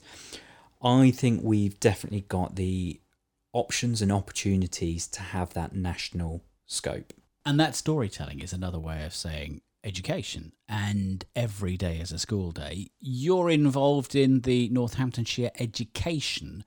I think we've definitely got the options and opportunities to have that national scope. And that storytelling is another way of saying education, and every day is a school day. You're involved in the Northamptonshire Education